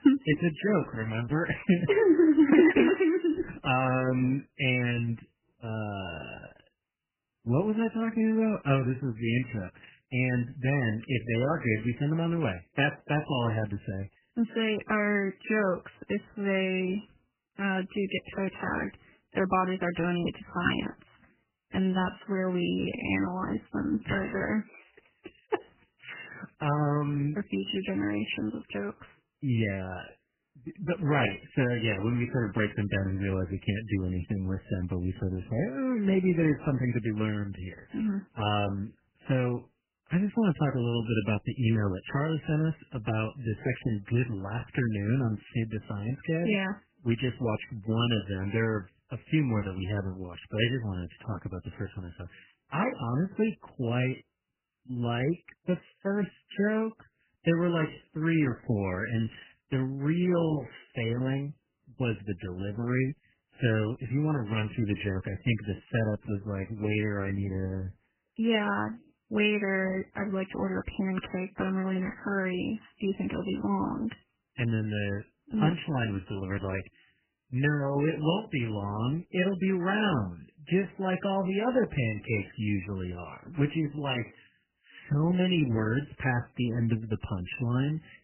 it's a joke, remember? um, and uh, what was I talking about? Oh, this was the intro. And then if they are good, we send them on their way. That's that's all I had to say. And say our jokes, if they uh, do get toe tagged, their bodies are donated to science. And that's where we analyze them further um, for future generations of jokes. Yeah, the, the, right. So yeah, when we sort of break them down and realize we can't do anything with them, but we sort of say, oh, maybe there's something to be learned here. Mm-hmm. Um, so I just want to talk a little bit about the email that Charlie sent us about the section "Good Afternoon" on Sid the Science Kid. Yeah, we just watched one of them. There are. A few more that we haven't watched, but I just wanted to talk about the first one I saw. I honestly quite like the first joke. There were like three or four, and the real failing was the delivery. So if you want to run through the joke, I think the setup was like, waiter, I need a. Yeah, waiter, I would like to order a pancake, but I'm really in a hurry. Do you think it'll be long? And then the punchline mm. was delivered like, no, it won't be long. It'll be round, just like all the other pancakes usually are, which is like so many words past the end of the punchline.